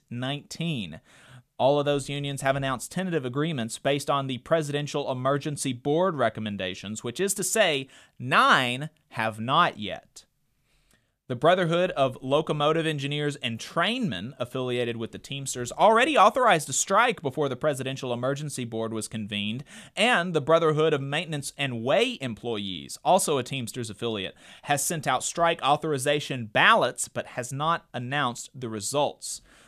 19. All of those unions have announced tentative agreements based on the presidential emergency board recommendations, which is to say, nine have not yet. The Brotherhood of Locomotive Engineers and Trainmen, affiliated with the Teamsters, already authorized a strike before the presidential emergency board was convened, and the Brotherhood of Maintenance and Way Employees, also a Teamsters affiliate, has sent out strike authorization ballots but has not announced the results.